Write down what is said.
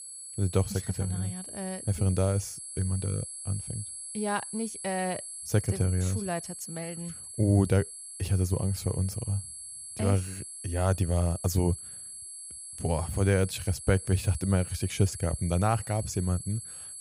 Also doch, nicht Sekretariat. Referendariat, äh, Referendar ist jemand, der anfängt. Ja, nicht äh, Sekretariat. Den Schulleiter zu melden. Oh, der, ich hatte so Angst vor unserer. Ja, die war, also. Boah, vor der hatte ich Respekt, weil ich dachte immer, richtig Schiss gehabt. Und danach gab es jemanden,